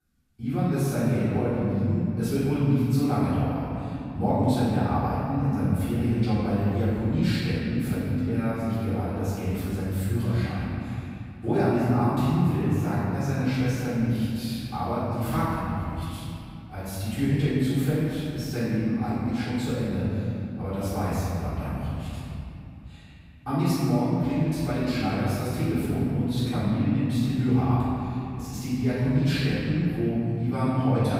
Iwan lässt seinen Geldbeutel liegen. Es wird wohl nicht so lange dauern. Morgen muss er wieder arbeiten. In seinem Ferienjob bei der Diakoniestätten verdient er sich gerade das Geld für seinen Führerschein. Wo er an diesem Abend hin will, sagt er seiner Schwester nicht, aber sie fragt ihn auch nicht. Als die Tür hinter ihm zufällt, ist sein Leben eigentlich schon zu Ende, aber das weiß Ivan da noch nicht. Am nächsten Morgen klingelt bei den Schneiders das Telefon und Camille nimmt den Hörer ab. Es ist die Diakoniestätten, wo Ivan heute